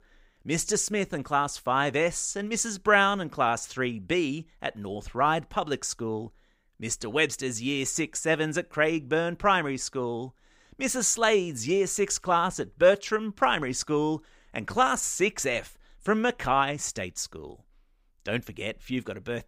Mr. Smith and Class 5S, and Mrs. Brown and Class 3B at North Ride Public School. Mr. Webster's Year 6 Sevens at Craigburn Primary School, Mrs. Slade's Year 6 Class at Bertram Primary School, and Class 6F from Mackay State School. Don't forget, if you've got a